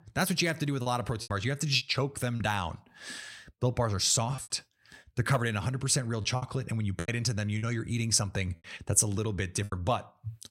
that's what you have to do with a lot of protein bars you have to just choke them down built bars are soft they're covered in 100% real chocolate and when you bite into them you know you're eating something that's a little bit different but